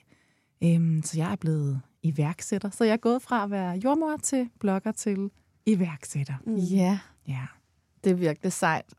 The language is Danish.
Øhm, så jeg er blevet iværksætter. Så jeg er gået fra at være jordmor til blogger til iværksætter. Ja, ja. det virkede sejt,